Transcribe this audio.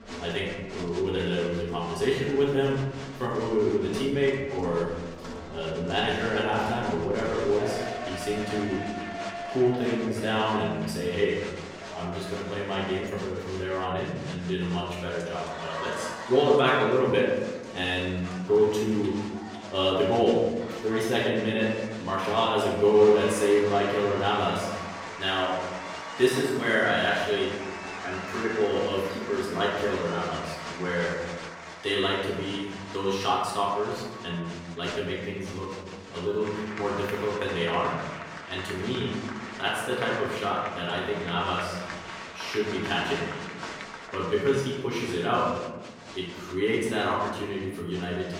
I think whether there was a conversation with him, from with a teammate, or uh, the manager at halftime, or whatever it was, he seemed to cool things down and say, Hey, I'm just going to play my game from from there on in and did a much better job. But let's roll it back a little bit and go to uh, the goal. 32nd minute. Marshall has a goal that's saved by Killer Navas. Now, this is where I actually. I'm critical of keepers like Kailor Navas, where they like to be those shot stoppers and like to make things look a little more difficult than they are. And to me, that's the type of shot that I think Navas should be catching. But because he pushes it out, it creates that opportunity for United to